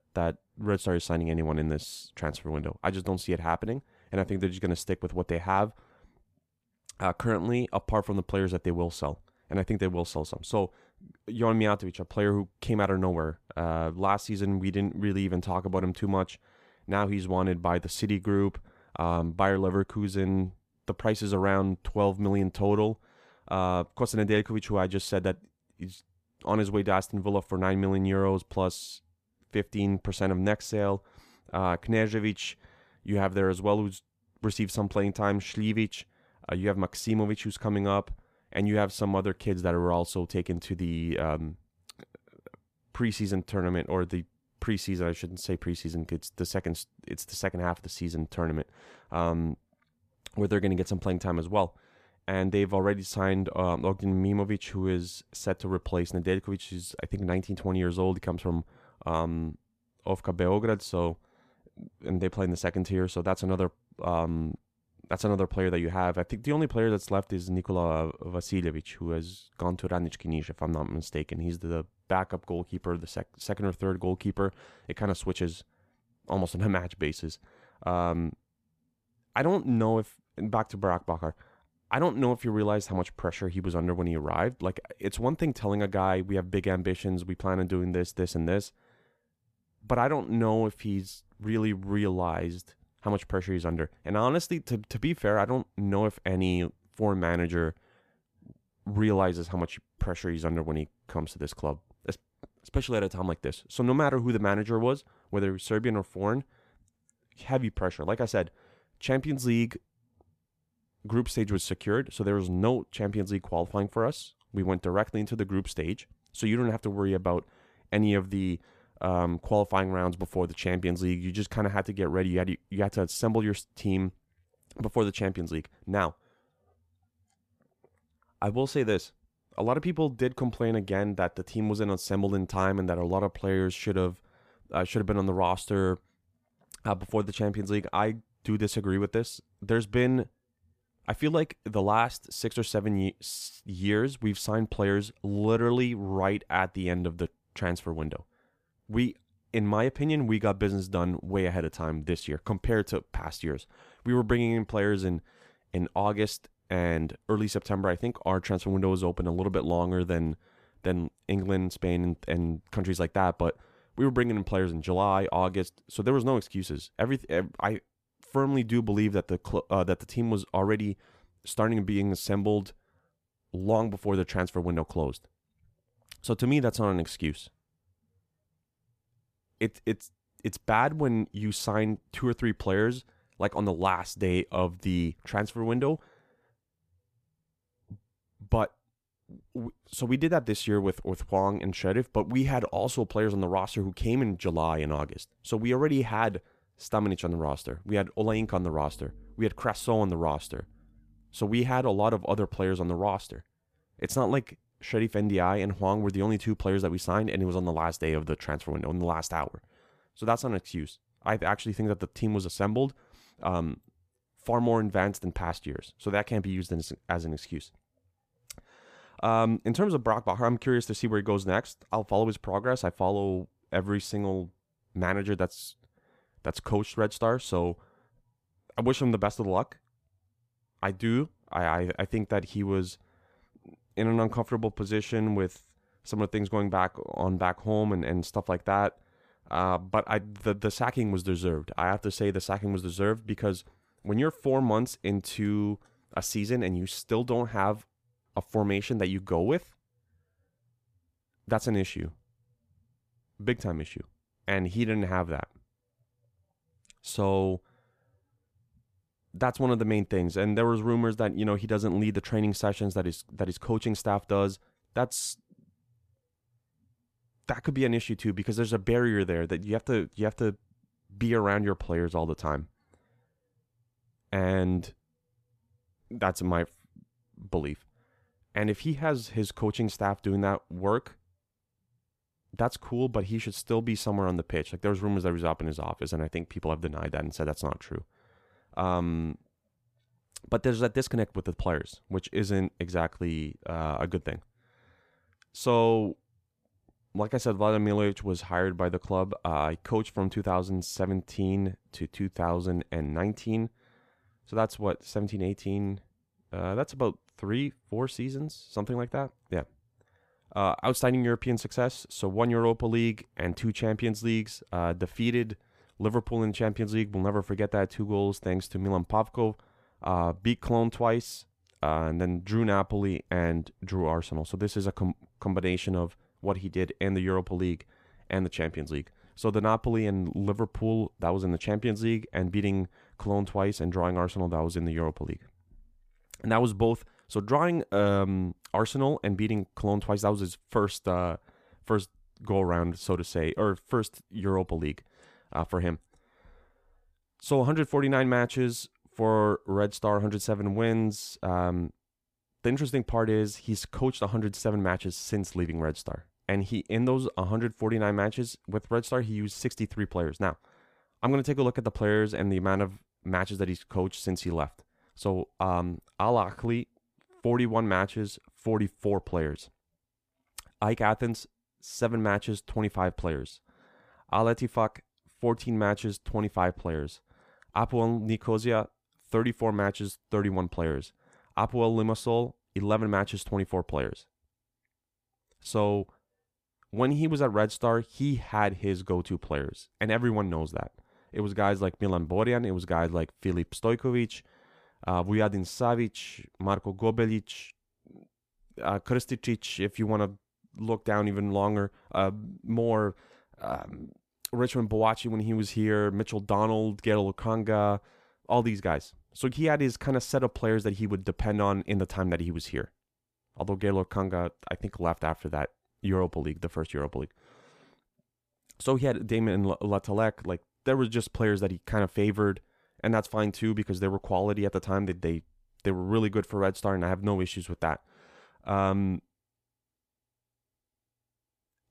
that Red Star is signing anyone in this transfer window. I just don't see it happening, and I think they're just going to stick with what they have. Uh, currently, apart from the players that they will sell, and I think they will sell some. So, Jovan Miatovic, a player who came out of nowhere. Uh, last season, we didn't really even talk about him too much. Now he's wanted by the City Group, um, Bayer Leverkusen. The price is around 12 million total. Uh who I just said that is. On his way to Aston Villa for nine million euros plus plus fifteen percent of next sale, uh, Knezevic, you have there as well. Who's received some playing time? Slivic, uh, you have Maksimovic who's coming up, and you have some other kids that are also taken to the um, preseason tournament or the preseason. I shouldn't say preseason. kids the second. It's the second half of the season tournament, um, where they're going to get some playing time as well. And they've already signed um Ogden Mimovic, who is set to replace Nedeljkovic. He's, i think nineteen twenty years old he comes from um ofka beograd so and they play in the second tier so that's another um, that's another player that you have i think the only player that's left is nikola Vasiljevic, who has gone to Anichkinish if I'm not mistaken he's the backup goalkeeper the sec- second or third goalkeeper. It kind of switches almost on a match basis um, I don't know if and back to Barack bakar. I don't know if you realize how much pressure he was under when he arrived. Like it's one thing telling a guy we have big ambitions, we plan on doing this, this and this. But I don't know if he's really realized how much pressure he's under. And honestly to to be fair, I don't know if any foreign manager realizes how much pressure he's under when he comes to this club, especially at a time like this. So no matter who the manager was, whether was Serbian or foreign, heavy pressure. Like I said, Champions League group stage was secured so there was no champions league qualifying for us we went directly into the group stage so you don't have to worry about any of the um, qualifying rounds before the champions league you just kind of had to get ready you had to, you had to assemble your team before the champions league now i will say this a lot of people did complain again that the team wasn't assembled in time and that a lot of players should have uh, should have been on the roster uh, before the champions league i do disagree with this there's been I feel like the last 6 or 7 ye- years we've signed players literally right at the end of the transfer window. We in my opinion we got business done way ahead of time this year compared to past years. We were bringing in players in in August and early September. I think our transfer window is open a little bit longer than than England, Spain and, and countries like that, but we were bringing in players in July, August, so there was no excuses. Every I firmly do believe that the cl- uh, that the team was already starting to being assembled long before the transfer window closed. So to me that's not an excuse. It it's it's bad when you sign two or three players like on the last day of the transfer window. But so we did that this year with, with Huang and Sheriff, but we had also players on the roster who came in July and August. So we already had staminich on the roster we had ola on the roster we had Crasso on the roster so we had a lot of other players on the roster it's not like Sheriff fendi and huang were the only two players that we signed and it was on the last day of the transfer window in the last hour so that's not an excuse i actually think that the team was assembled um, far more advanced than past years so that can't be used as, as an excuse um, in terms of brock bahar i'm curious to see where he goes next i'll follow his progress i follow every single manager that's that's coached Red Star, so I wish him the best of luck. I do. I, I, I think that he was in an uncomfortable position with some of the things going back on back home and, and stuff like that, uh, but I the, the sacking was deserved. I have to say the sacking was deserved because when you're four months into a season and you still don't have a formation that you go with, that's an issue, big-time issue, and he didn't have that. So that's one of the main things and there was rumors that you know he doesn't lead the training sessions that his that his coaching staff does that's that could be an issue too because there's a barrier there that you have to you have to be around your players all the time and that's my belief and if he has his coaching staff doing that work that's cool, but he should still be somewhere on the pitch. Like there was rumors that he was up in his office, and I think people have denied that and said that's not true. Um, but there's that disconnect with the players, which isn't exactly uh, a good thing. So, like I said, Vladimir was hired by the club. I uh, coached from 2017 to 2019. So that's what 17, 18. Uh, that's about three, four seasons, something like that. Yeah. Uh, outstanding European success. So one Europa League and two Champions Leagues. Uh, defeated Liverpool in Champions League. We'll never forget that. Two goals thanks to Milan Pavko. Uh, beat Clone twice uh, and then drew Napoli and drew Arsenal. So this is a com- combination of what he did in the Europa League and the Champions League. So the Napoli and Liverpool that was in the Champions League and beating Cologne twice and drawing Arsenal that was in the Europa League. And that was both so drawing um Arsenal and beating Cologne twice, that was his first uh, first go-around, so to say, or first Europa League uh, for him. So 149 matches for Red Star, 107 wins. Um, the interesting part is he's coached 107 matches since leaving Red Star. And he in those 149 matches with Red Star, he used sixty three players. Now, I'm gonna take a look at the players and the amount of matches that he's coached since he left. So um Al akhli 41 matches, 44 players. Ike Athens, 7 matches, 25 players. Aletifak, 14 matches, 25 players. Apuel Nicosia, 34 matches, 31 players. Apuel Limassol, 11 matches, 24 players. So, when he was at Red Star, he had his go-to players and everyone knows that. It was guys like Milan Borian, it was guys like Filip Stojkovic. Uh, Vujadin Savic, Marko Gobelic, uh, Krsticic, if you want to look down even longer, uh, more um, Richmond Bwachi when he was here, Mitchell Donald, Gerlo Kanga, all these guys. So he had his kind of set of players that he would depend on in the time that he was here. Although Gerlo Kanga, I think, left after that Europa League, the first Europa League. So he had Damon L- L- Latalek. Like, there were just players that he kind of favored. And that's fine too because they were quality at the time. They, they they were really good for Red Star, and I have no issues with that. Um,